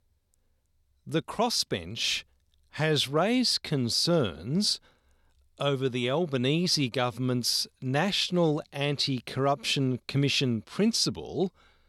The Crossbench has raised concerns over the Albanese government's National Anti-Corruption Commission principle